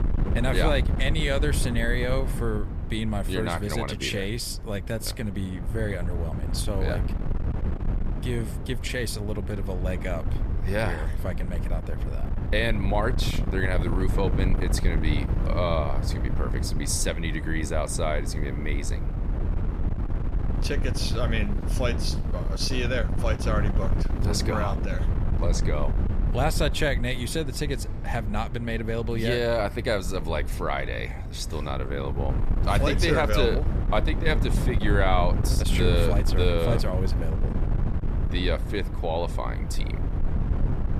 and I yeah. feel like any other scenario for being my first visit to Chase, there. like that's yeah. gonna be very underwhelming. So, yeah. like, give give Chase a little bit of a leg up, yeah. here If I can make it out there for that, and March they're gonna have the roof open. It's gonna be oh, uh, it's gonna be perfect. It's gonna be seventy degrees outside. It's gonna be amazing. Tickets, I mean flights. See you there. Flights already booked. Let's we're, go we're out there. Let's go. Last I checked, Nate, you said the tickets have not been made available yet. Yeah, I think I was of like Friday. They're still not available. I, I think they have available. to I think they have to figure out That's the, true. Flights the, are, the flights are always available. The uh, fifth qualifying team.